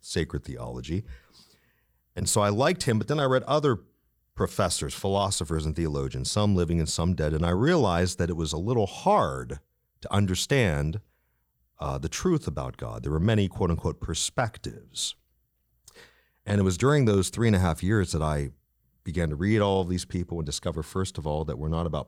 sacred theology. And so I liked him, but then I read other professors, philosophers, and theologians, some living and some dead, and I realized that it was a little hard to understand uh, the truth about God. There were many, quote unquote, perspectives. And it was during those three and a half years that I began to read all of these people and discover, first of all, that we're not